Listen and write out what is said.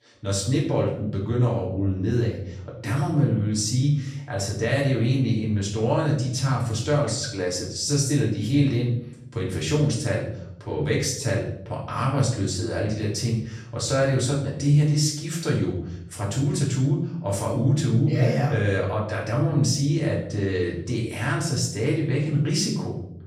når snebolden begynder at rulle nedad? Og der må man vel sige, altså der er det jo egentlig investorerne, de tager forstørrelsesglasset, så stiller de helt ind på inflationstal, på væksttal, på arbejdsløshed, alle de der ting. Og så er det jo sådan, at det her det skifter jo fra tue til tue, og fra uge til uge. Ja, ja. Og der, der må man sige, at det er altså stadigvæk en risiko,